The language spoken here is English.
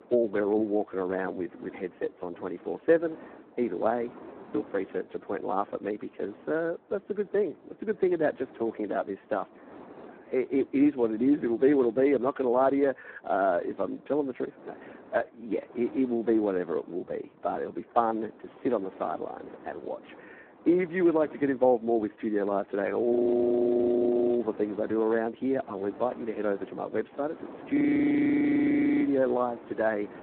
or we're all walking around with with headsets on twenty four seven. Either way, feel free to to point and laugh at me because uh, that's a good thing. That's the good thing about just talking about this stuff. It, it is what it is. it will be what it will be. i'm not going to lie to you. Uh, if i'm telling the truth, no. Uh, yeah, it, it will be whatever it will be, but it'll be fun to sit on the sidelines and watch. if you would like to get involved more with studio live today and all the things i do around here, i will invite you to head over to my website. it's at